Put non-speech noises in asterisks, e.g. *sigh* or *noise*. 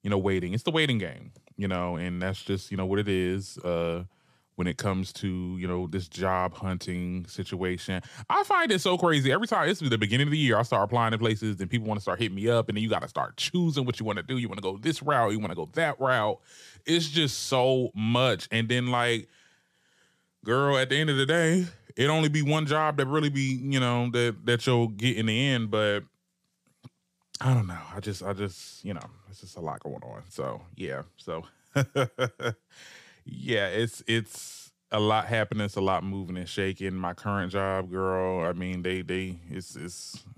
you know, waiting. It's the waiting game, you know, and that's just, you know, what it is. Uh when it comes to you know this job hunting situation, I find it so crazy. Every time it's the beginning of the year, I start applying in places, and people want to start hitting me up, and then you gotta start choosing what you want to do. You want to go this route, you want to go that route. It's just so much, and then like, girl, at the end of the day, it only be one job that really be you know that that you'll get in the end. But I don't know. I just I just you know it's just a lot going on. So yeah, so. *laughs* Yeah, it's it's a lot happening, a lot moving and shaking. My current job, girl. I mean, they they it's it's